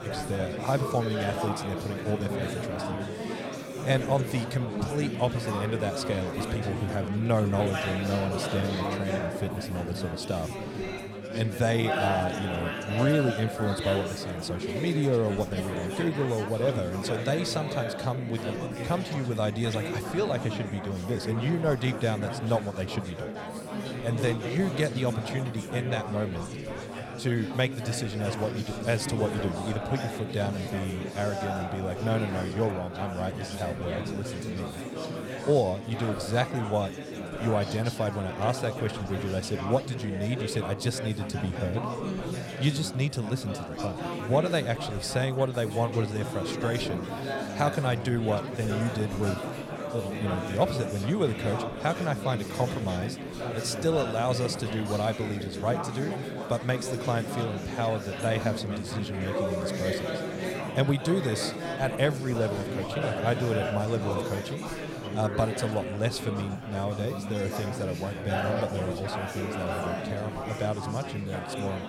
because they're high performing athletes and they're putting all their faith and trust in me and on the complete opposite end of that scale is people who have no knowledge or no understanding of training and fitness and all this sort of stuff and they are you know really influenced by what they see in social media or what they read on google or whatever and so they sometimes come with you come to you with ideas like I feel like I should be doing this and you know deep down that's not what they should be doing and then you get the opportunity in that moment to make the decision as what you do, as to what you do. You either put your foot down and be arrogant and be like, "No, no, no, you're wrong. I'm right. This is how it works. Listen to me," or you do exactly what you identified when I asked that question, Bridget. I said, "What did you need?" You said, "I just needed to be heard. Mm. You just need to listen to the client. Like, what are they actually saying? What do they want? What is their frustration? How can I do what then you did with?" Uh, you know the opposite when you were the coach how can i find a compromise that still allows us to do what i believe is right to do but makes the client feel empowered that they have some decision making in mm-hmm. this process yep. and we do this at every level of coaching like i do it at my level of coaching uh, but it's a lot less for me nowadays there are things that i won't bend on but there are also things that i don't care about as much and it's more